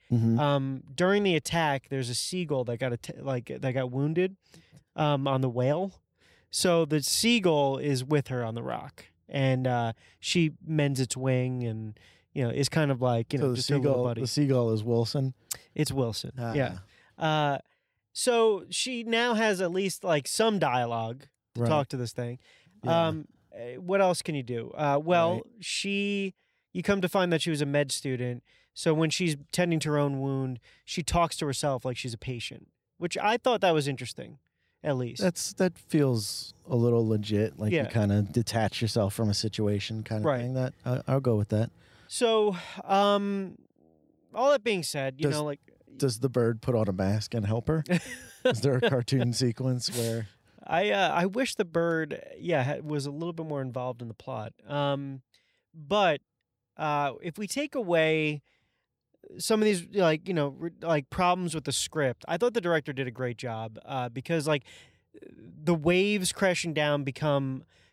Mm-hmm. Um, during the attack, there's a seagull that got a t- like that got wounded um, on the whale. So the seagull is with her on the rock and uh, she mends its wing and you know it's kind of like you so know the just seagull little buddy. The seagull is Wilson. It's Wilson. Uh-huh. Yeah. Uh so she now has at least like some dialogue to right. talk to this thing. Um, yeah. what else can you do? Uh, well, right. she you come to find that she was a med student. So when she's tending to her own wound, she talks to herself like she's a patient, which I thought that was interesting. At least. That's that feels a little legit like yeah. you kind of detach yourself from a situation kind of right. thing that. Uh, I'll go with that. So, um all that being said, you Does, know like does the bird put on a mask and help her? Is there a cartoon sequence where I, uh, I wish the bird, yeah, was a little bit more involved in the plot. Um, but uh, if we take away some of these like you know like problems with the script, I thought the director did a great job uh, because like the waves crashing down become